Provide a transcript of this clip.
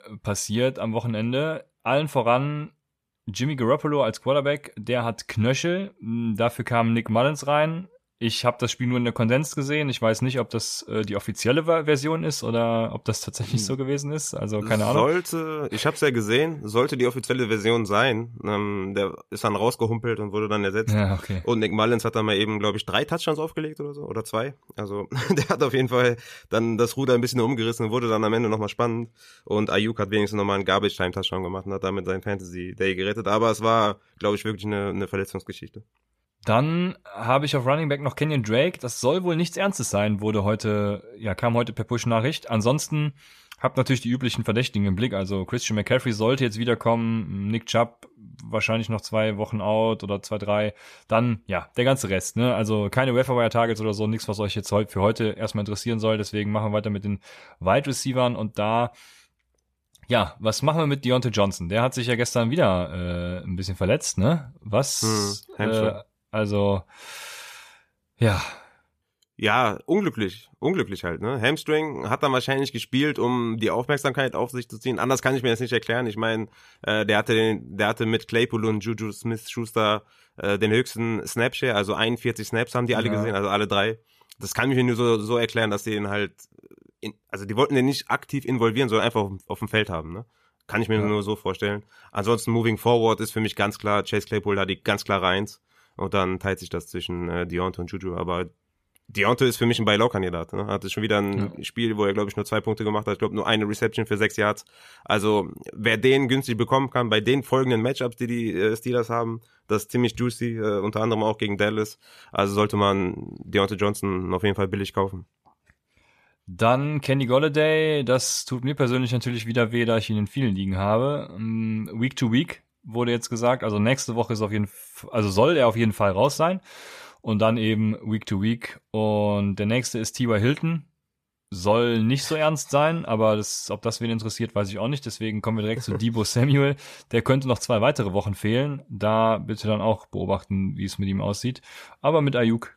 passiert am Wochenende. Allen voran Jimmy Garoppolo als Quarterback. Der hat Knöchel. Dafür kam Nick Mullins rein. Ich habe das Spiel nur in der Konsens gesehen. Ich weiß nicht, ob das äh, die offizielle Version ist oder ob das tatsächlich so gewesen ist. Also keine sollte, Ahnung. Sollte ich habe es ja gesehen. Sollte die offizielle Version sein. Ähm, der ist dann rausgehumpelt und wurde dann ersetzt. Ja, okay. Und Nick Mullins hat dann mal eben, glaube ich, drei Touchdowns aufgelegt oder so oder zwei. Also der hat auf jeden Fall dann das Ruder ein bisschen umgerissen und wurde dann am Ende noch mal spannend. Und Ayuk hat wenigstens nochmal einen Garbage-Time-Touchdown gemacht und hat damit sein Fantasy Day gerettet. Aber es war, glaube ich, wirklich eine, eine Verletzungsgeschichte. Dann habe ich auf Running Back noch Kenyon Drake. Das soll wohl nichts Ernstes sein, wurde heute ja kam heute per Push Nachricht. Ansonsten habt natürlich die üblichen Verdächtigen im Blick. Also Christian McCaffrey sollte jetzt wiederkommen. Nick Chubb wahrscheinlich noch zwei Wochen out oder zwei drei. Dann ja der ganze Rest. Ne? Also keine Reffertagger Targets oder so. Nichts, was euch jetzt heute, für heute erstmal interessieren soll. Deswegen machen wir weiter mit den Wide receivern und da ja was machen wir mit Deontay Johnson? Der hat sich ja gestern wieder äh, ein bisschen verletzt. Ne? Was? Hm, äh, also, ja. Ja, unglücklich. Unglücklich halt. Ne? Hamstring hat da wahrscheinlich gespielt, um die Aufmerksamkeit auf sich zu ziehen. Anders kann ich mir das nicht erklären. Ich meine, äh, der, der hatte mit Claypool und Juju Smith-Schuster äh, den höchsten Snapshare, also 41 Snaps haben die ja. alle gesehen, also alle drei. Das kann ich mir nur so, so erklären, dass die ihn halt in, also die wollten den nicht aktiv involvieren, sondern einfach auf, auf dem Feld haben. Ne? Kann ich mir ja. nur so vorstellen. Ansonsten Moving Forward ist für mich ganz klar, Chase Claypool hat die ganz klar reins. Und dann teilt sich das zwischen äh, Deontay und Juju. Aber Deontay ist für mich ein bailout kandidat ne? Hatte schon wieder ein ja. Spiel, wo er glaube ich nur zwei Punkte gemacht hat. Ich glaube nur eine Reception für sechs Yards. Also, wer den günstig bekommen kann bei den folgenden Matchups, die die äh, Steelers haben, das ist ziemlich juicy, äh, unter anderem auch gegen Dallas. Also sollte man Deontay Johnson auf jeden Fall billig kaufen. Dann Kenny Golladay, das tut mir persönlich natürlich wieder weh, da ich ihn in vielen Ligen habe. Um, week to week. Wurde jetzt gesagt, also nächste Woche ist auf jeden, F- also soll er auf jeden Fall raus sein. Und dann eben Week to Week. Und der nächste ist Tiber Hilton. Soll nicht so ernst sein, aber das, ob das wen interessiert, weiß ich auch nicht. Deswegen kommen wir direkt zu Debo Samuel. Der könnte noch zwei weitere Wochen fehlen. Da bitte dann auch beobachten, wie es mit ihm aussieht. Aber mit Ayuk